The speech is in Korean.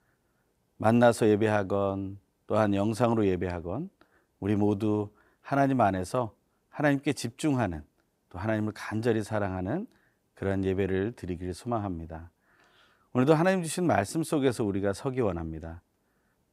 만나서 예배하건 또한 영상으로 예배하건. 우리 모두 하나님 안에서 하나님께 집중하는 또 하나님을 간절히 사랑하는 그런 예배를 드리기를 소망합니다. 오늘도 하나님 주신 말씀 속에서 우리가 서기 원합니다.